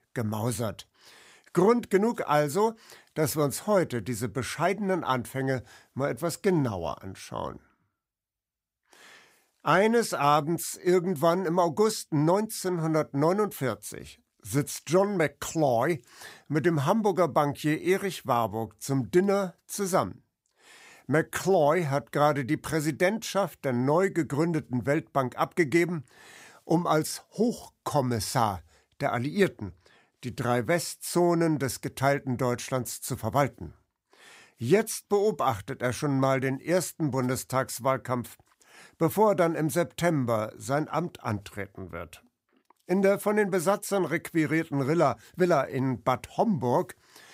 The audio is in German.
gemausert. Grund genug also, dass wir uns heute diese bescheidenen Anfänge mal etwas genauer anschauen. Eines Abends, irgendwann im August 1949, sitzt John McCloy mit dem Hamburger Bankier Erich Warburg zum Dinner zusammen. McCloy hat gerade die Präsidentschaft der neu gegründeten Weltbank abgegeben, um als Hochkommissar der Alliierten die drei Westzonen des geteilten Deutschlands zu verwalten. Jetzt beobachtet er schon mal den ersten Bundestagswahlkampf, bevor er dann im September sein Amt antreten wird. In der von den Besatzern requirierten Villa in Bad Homburg